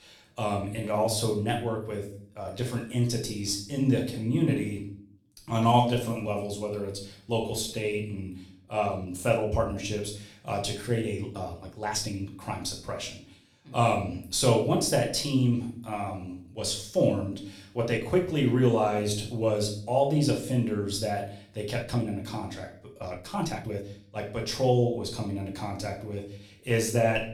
um, and also network with uh, different entities in the community on all different levels whether it's local state and um, federal partnerships uh, to create a uh, like lasting crime suppression. Mm-hmm. Um, so once that team um, was formed, what they quickly realized was all these offenders that they kept coming into contact uh, contact with, like patrol was coming into contact with, is that